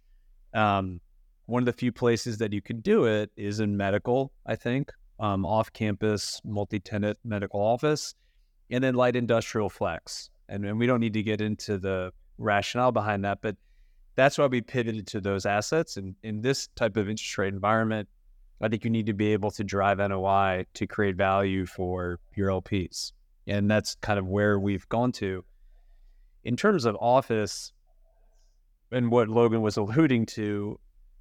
um, one of the few places that you can do it is in medical i think um, off-campus multi-tenant medical office and then in light industrial flex and, and we don't need to get into the Rationale behind that, but that's why we pivoted to those assets. And in this type of interest rate environment, I think you need to be able to drive NOI to create value for your LPs. And that's kind of where we've gone to in terms of office. And what Logan was alluding to,